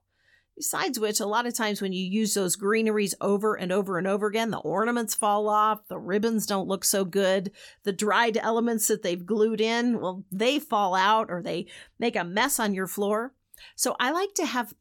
Besides which, a lot of times when you use those greeneries over and over and over again, the ornaments fall off, the ribbons don't look so good, the dried elements that they've glued in, well, they fall out or they make a mess on your floor. So, I like to have